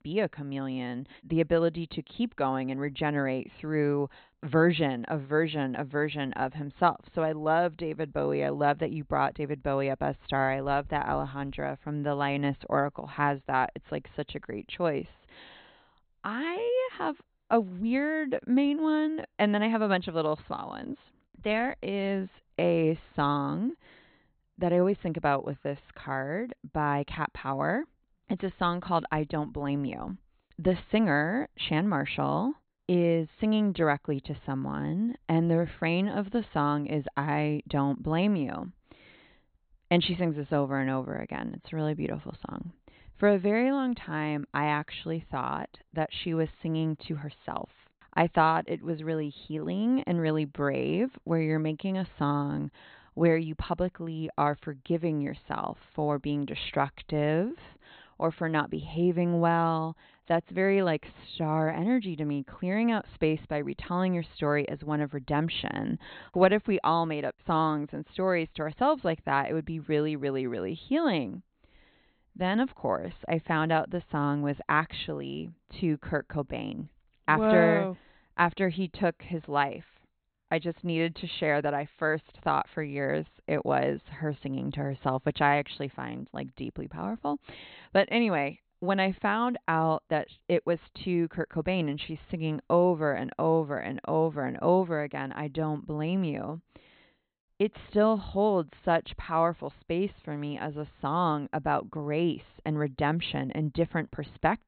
be a chameleon the ability to keep going and regenerate through version a version a version of himself so i love david bowie i love that you brought david bowie up as star i love that alejandra from the lioness oracle has that it's like such a great choice i have a weird main one and then i have a bunch of little small ones there is a song that i always think about with this card by cat power it's a song called i don't blame you the singer shan marshall is singing directly to someone and the refrain of the song is i don't blame you and she sings this over and over again it's a really beautiful song for a very long time i actually thought that she was singing to herself I thought it was really healing and really brave where you're making a song where you publicly are forgiving yourself for being destructive or for not behaving well. That's very like star energy to me, clearing out space by retelling your story as one of redemption. What if we all made up songs and stories to ourselves like that? It would be really, really, really healing. Then, of course, I found out the song was actually to Kurt Cobain after Whoa. after he took his life i just needed to share that i first thought for years it was her singing to herself which i actually find like deeply powerful but anyway when i found out that it was to kurt cobain and she's singing over and over and over and over again i don't blame you it still holds such powerful space for me as a song about grace and redemption and different